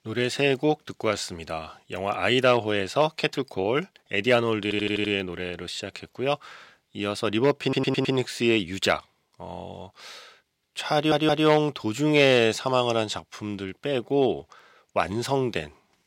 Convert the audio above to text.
노래 세곡 듣고 왔습니다. 영화 아이다호에서 캐틀콜, 에디 아놀드의 노래로 시작했고요. 이어서 리버 피닉스의 유작, 어, 촬영 도중에 사망을 한 작품들 빼고 완성된